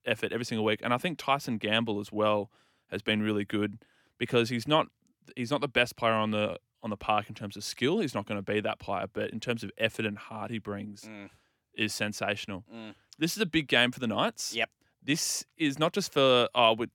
effort every single week. and i think tyson gamble as well has been really good because he's not he's not the best player on the. On the park in terms of skill, he's not going to be that player. But in terms of effort and heart, he brings mm. is sensational. Mm. This is a big game for the Knights. Yep. This is not just for uh,